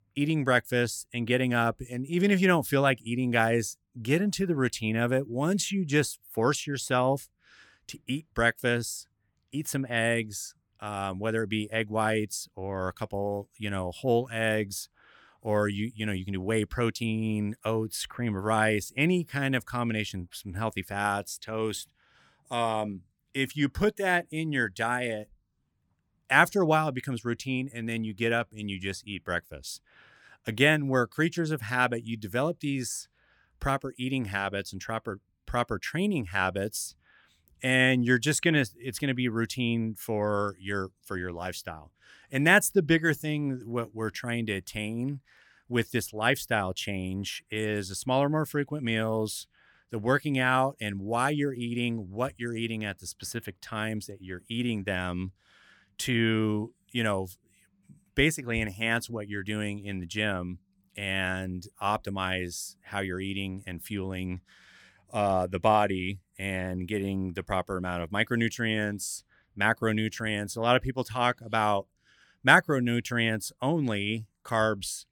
eating breakfast and getting up and even if you don't feel like eating guys get into the routine of it once you just force yourself to eat breakfast eat some eggs um, whether it be egg whites or a couple you know whole eggs or you, you know you can do whey protein oats cream of rice any kind of combination some healthy fats toast um, if you put that in your diet after a while it becomes routine and then you get up and you just eat breakfast again we're creatures of habit you develop these proper eating habits and proper, proper training habits and you're just gonna it's gonna be routine for your for your lifestyle and that's the bigger thing what we're trying to attain with this lifestyle change is the smaller more frequent meals the working out and why you're eating what you're eating at the specific times that you're eating them to you know basically enhance what you're doing in the gym and optimize how you're eating and fueling uh, the body and getting the proper amount of micronutrients, macronutrients. A lot of people talk about macronutrients only carbs,